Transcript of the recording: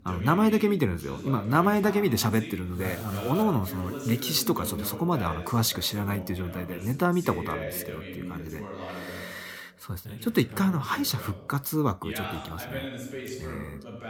あの名前だけ見てるんですよ。今名前だけ見て喋ってるので、あの、各々のその歴史とかちょっとそこまであの詳しく知らないっていう状態で、ネタ見たことあるんですけどっていう感じで。そうですね。ちょっと一回あの敗者復活枠ちょっといきますね。えー、